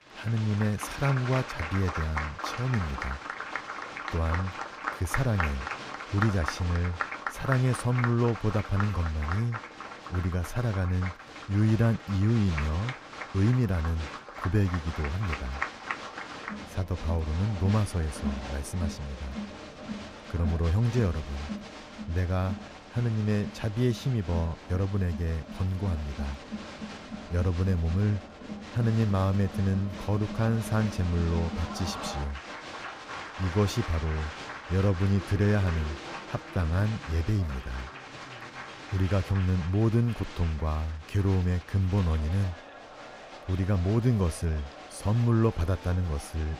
하느님의 사랑과 자비에 대한 체험입니다. 또한 그 사랑에 우리 자신을 사랑의 선물로 보답하는 것만이 우리가 살아가는 유일한 이유이며 의미라는 고백이기도 합니다. 사도 바오로는 로마서에서 말씀하십니다. 그러므로 형제 여러분, 내가 하느님의 자비에 힘입어 여러분에게 권고합니다. 여러분의 몸을 하느님 마음에 드는 거룩한 산제물로 바치십시오. 이것이 바로 여러분이 드려야 하는 합당한 예배입니다. 우리가 겪는 모든 고통과 괴로움의 근본 원인은 우리가 모든 것을 선물로 받았다는 것을